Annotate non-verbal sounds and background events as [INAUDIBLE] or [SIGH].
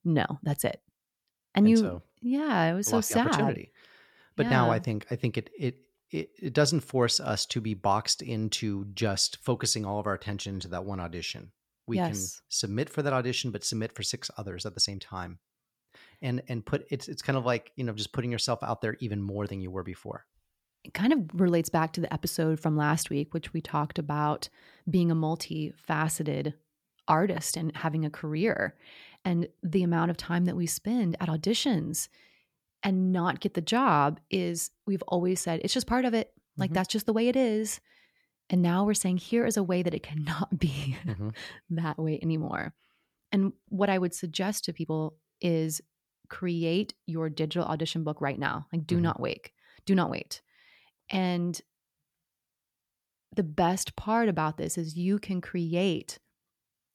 No, that's it. And, and you, so yeah, it was I lost so sad. The but yeah. now I think I think it it it it doesn't force us to be boxed into just focusing all of our attention to that one audition we yes. can submit for that audition but submit for six others at the same time and and put it's it's kind of like you know just putting yourself out there even more than you were before it kind of relates back to the episode from last week which we talked about being a multifaceted artist and having a career and the amount of time that we spend at auditions and not get the job is we've always said it's just part of it like mm-hmm. that's just the way it is and now we're saying here is a way that it cannot be mm-hmm. [LAUGHS] that way anymore and what i would suggest to people is create your digital audition book right now like do mm-hmm. not wait do not wait and the best part about this is you can create